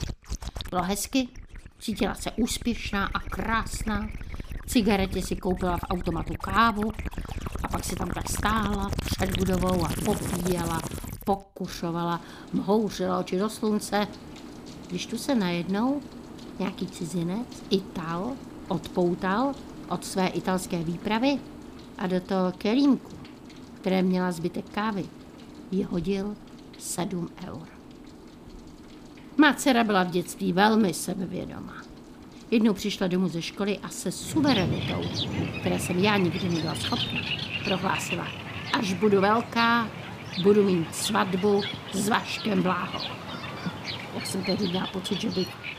Bylo hezky, cítila se úspěšná a krásná, k cigaretě si koupila v automatu kávu a pak si tam tak stála před budovou a popíjela, pokušovala, mhouřila oči do slunce. Když tu se najednou nějaký cizinec, Ital, odpoutal od své italské výpravy a do toho kelímku, které měla zbytek kávy, ji hodil sedm eur. Má dcera byla v dětství velmi sebevědomá. Jednou přišla domů ze školy a se suverenitou, které jsem já nikdy nebyla schopna, prohlásila, až budu velká, budu mít svatbu s Vaškem Bláhou. Já jsem tedy měla pocit, že bych